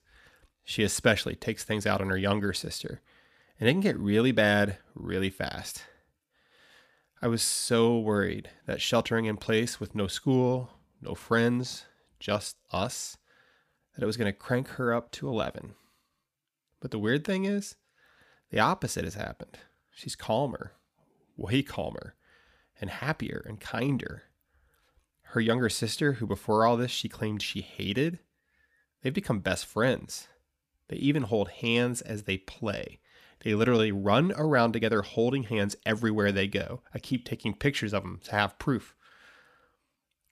She especially takes things out on her younger sister, and it can get really bad really fast. I was so worried that sheltering in place with no school, no friends, just us, that it was going to crank her up to 11. But the weird thing is, the opposite has happened. She's calmer, way calmer, and happier and kinder. Her younger sister, who before all this she claimed she hated, they've become best friends. They even hold hands as they play. They literally run around together holding hands everywhere they go. I keep taking pictures of them to have proof.